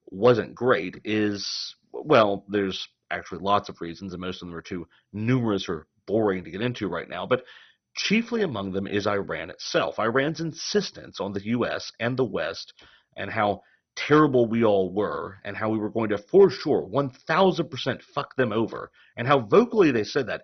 Wasn't great, is well, there's actually lots of reasons, and most of them are too numerous or boring to get into right now. But chiefly among them is Iran itself. Iran's insistence on the U.S. and the West and how terrible we all were, and how we were going to for sure 1000% fuck them over, and how vocally they said that